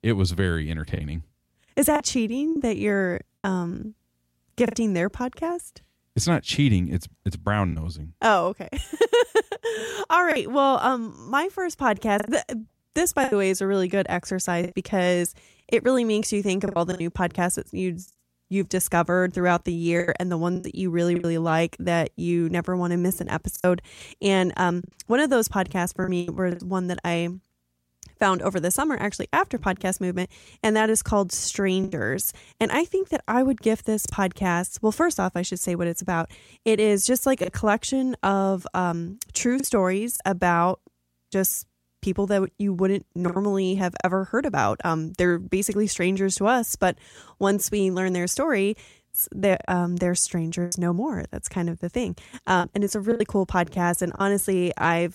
it was very entertaining is that cheating that you're um, gifting their podcast it's not cheating it's it's brown nosing oh okay all right well um my first podcast th- this by the way is a really good exercise because it really makes you think of all the new podcasts that you've discovered throughout the year and the ones that you really really like that you never want to miss an episode and um, one of those podcasts for me was one that i found over the summer actually after podcast movement and that is called strangers and i think that i would give this podcast well first off i should say what it's about it is just like a collection of um, true stories about just people that you wouldn't normally have ever heard about um, they're basically strangers to us but once we learn their story they're, um, they're strangers no more that's kind of the thing um, and it's a really cool podcast and honestly